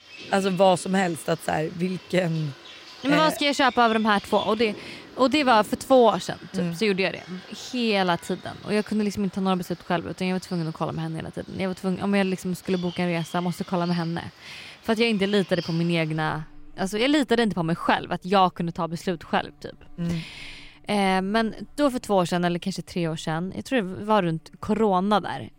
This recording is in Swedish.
alltså, vad som helst att så här, vilken men Vad ska jag köpa av de här två? Och det, och det var för två år sedan typ, mm. så gjorde Jag det. Hela tiden. Och jag kunde liksom inte ta några beslut själv. utan Jag var tvungen att kolla med henne. hela tiden. Jag var tvungen, om jag liksom skulle boka en resa, måste kolla med henne. För att Jag inte litade, på min egna, alltså, jag litade inte på mig själv, att jag kunde ta beslut själv. Typ. Mm. Eh, men då för två år sedan eller kanske tre år sedan. Jag tror det var runt corona där